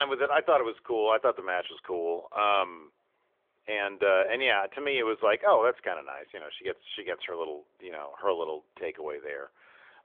with it. I thought it was cool. I thought the match was cool, um, and uh, and yeah, to me it was like, oh, that's kind of nice. You know, she gets she gets her little you know her little takeaway there.